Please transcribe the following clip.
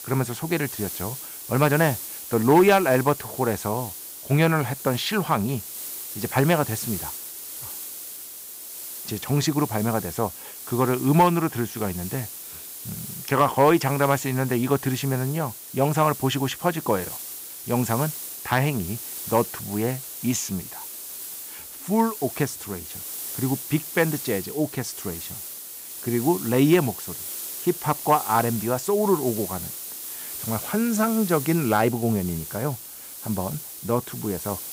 그러면서 소개를 드렸죠. 얼마 전에 또 로얄 엘버트 홀에서 공연을 했던 실황이 이제 발매가 됐습니다. 이제 정식으로 발매가 돼서 그거를 음원으로 들을 수가 있는데. 음, 제가 거의 장담할 수 있는데 이거 들으시면은요 영상을 보시고 싶어질 거예요 영상은 다행히 너트브에 있습니다 풀 오케스트레이션 그리고 빅밴드 재즈 오케스트레이션 그리고 레이의 목소리 힙합과 R&B와 소울을 오고 가는 정말 환상적인 라이브 공연이니까요 한번 너트브에서